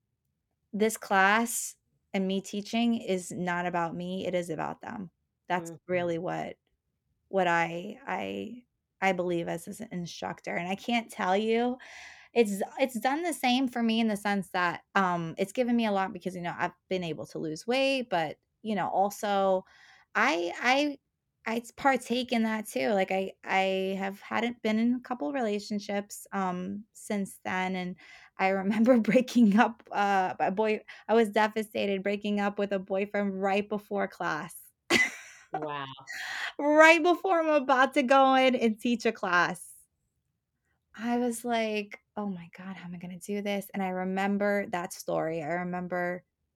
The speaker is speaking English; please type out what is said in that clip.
this class and me teaching is not about me, it is about them. That's mm-hmm. really what what I I I believe as, as an instructor, and I can't tell you, it's it's done the same for me in the sense that um, it's given me a lot because you know I've been able to lose weight, but you know also I I I partake in that too. Like I I have hadn't been in a couple of relationships um, since then, and I remember breaking up a uh, boy. I was devastated breaking up with a boyfriend right before class. Wow. right before I'm about to go in and teach a class, I was like, oh my God, how am I going to do this? And I remember that story. I remember